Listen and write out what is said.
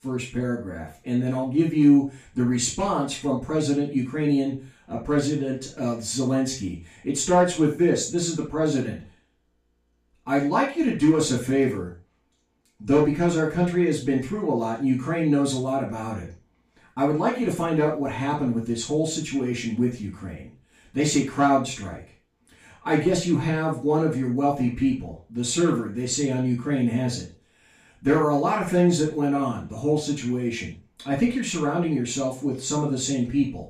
paragraph. and then i'll give you the response from president ukrainian, uh, president uh, zelensky. it starts with this. this is the president. i'd like you to do us a favor, though, because our country has been through a lot, and ukraine knows a lot about it. i would like you to find out what happened with this whole situation with ukraine. they say crowd strike. I guess you have one of your wealthy people. The server, they say on Ukraine, has it. There are a lot of things that went on, the whole situation. I think you're surrounding yourself with some of the same people.